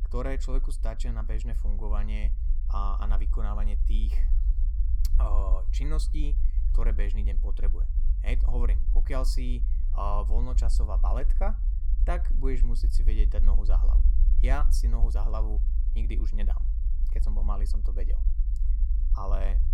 ktoré človeku stačia na bežné fungovanie a, a na vykonávanie tých uh, činností, ktoré bežný deň potrebuje. Hej. Hovorím, pokiaľ si uh, voľnočasová baletka, tak budeš musieť si vedieť dať nohu za hlavu ja si nohu za hlavu nikdy už nedám. Keď som bol malý, som to vedel. Ale